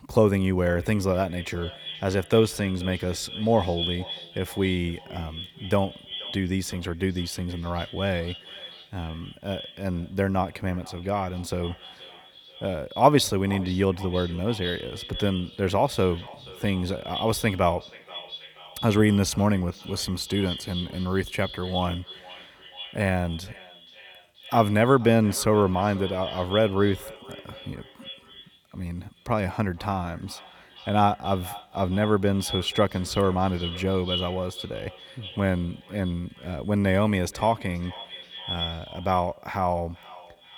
clothing you wear, things of that nature, as if those things make us more holy if we um, don't do these things or do these things in the right way. Um, uh, and they're not commandments of God. And so uh, obviously we need to yield to the word in those areas. But then there's also things I, I was thinking about, I was reading this morning with, with some students in, in Ruth chapter 1. And I've never been so reminded. I've read Ruth, uh, you know, I mean, probably a hundred times, and I, I've I've never been so struck and so reminded of Job as I was today, mm-hmm. when in uh, when Naomi is talking uh, about how uh,